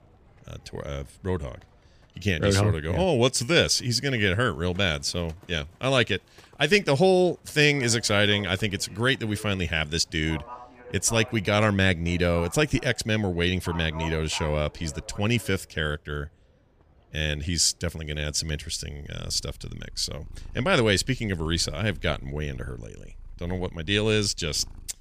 uh, to- uh roadhog you can't roadhog, just sort of go oh what's this he's gonna get hurt real bad so yeah i like it i think the whole thing is exciting i think it's great that we finally have this dude it's like we got our Magneto. It's like the X Men were waiting for Magneto to show up. He's the twenty fifth character, and he's definitely going to add some interesting uh, stuff to the mix. So, and by the way, speaking of Arisa, I have gotten way into her lately. Don't know what my deal is. Just